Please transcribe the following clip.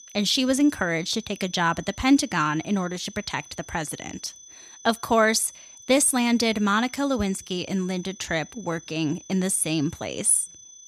and she was encouraged to take a job at the Pentagon in order to protect the president. Of course, this landed Monica Lewinsky and Linda Tripp working in the same place.